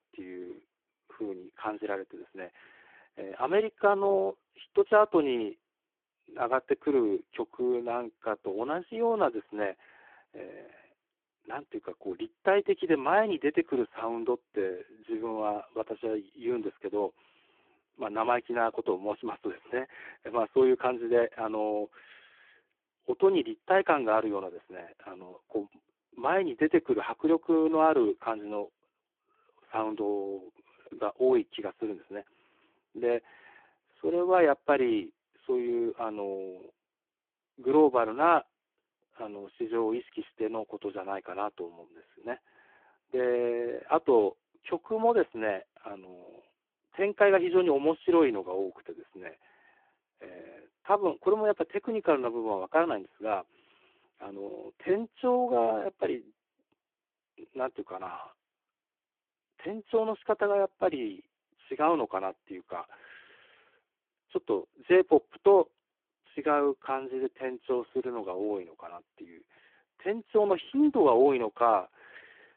ていう風に感じられてですねアメリカのヒットチャートに上がってくる曲なんかと同じようなですねなんていうかこう立体的で前に出てくるサウンドって自分は私は言うんですけどまあ生意気なことを申しますとですねまあそういう感じであのー音に立体感があるようなですねあのこう前に出てくる迫力のある感じのサウンドが多い気がするんですね。でそれはやっぱりそういうあのグローバルなあの市場を意識してのことじゃないかなと思うんですよね。であと曲もですねあの展開が非常に面白いのが多くてですねえー、多分これもやっぱりテクニカルな部分はわからないんですがあの転調がやっぱり何て言うかな転調の仕方がやっぱり違うのかなっていうかちょっと j p o p と違う感じで転調するのが多いのかなっていう転調の頻度が多いのか